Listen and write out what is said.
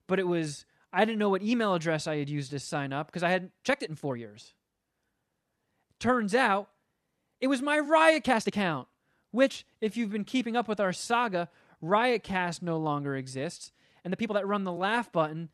but it was i didn't know what email address i had used to sign up because i hadn't checked it in four years turns out it was my riotcast account which if you've been keeping up with our saga riotcast no longer exists and the people that run the laugh button